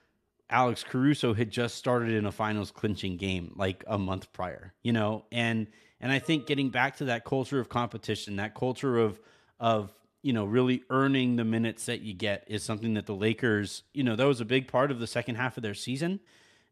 alex caruso had just started in a finals clinching game like a month prior you know and and I think getting back to that culture of competition, that culture of, of you know, really earning the minutes that you get, is something that the Lakers, you know, that was a big part of the second half of their season,